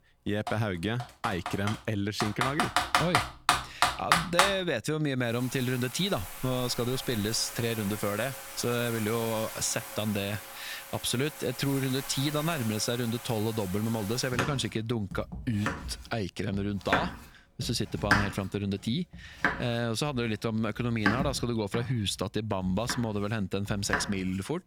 JP Hauge, Eikrem eller Skinkernagel? Oi. Ja, det vet vi jo mye mer om til runde ti, da. Nå skal det jo spilles tre runder før det. Så jeg vil jo sette an det. Absolutt, Jeg tror runde ti Da nærmer det seg runde tolv og dobbel med Molde, så jeg ville kanskje ikke dunka ut Eikrem rundt da, hvis du sitter på han helt fram til runde ti. Eh, så handler det litt om økonomien her. Da. Skal du gå fra Hustad til Bamba, så må du vel hente en fem-seks mil